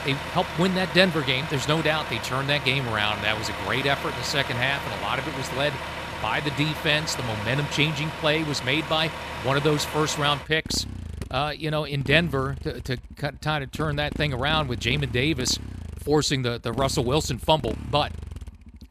they helped win that Denver game. There's no doubt they turned that game around. That was a great effort in the second half, and a lot of it was led by the defense. The momentum changing play was made by one of those first round picks, uh, you know, in Denver to, to kind of turn that thing around with Jamin Davis forcing the the Russell Wilson fumble. But